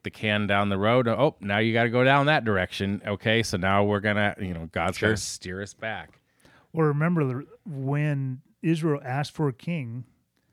the can down the road. Oh, now you got to go down that direction. Okay. So now we're going to, you know, God's sure. going to steer us back. Well, remember the, when. Israel asked for a king.